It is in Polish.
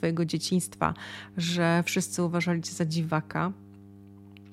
dzieciństwa, że wszyscy uważali cię za dziwaka,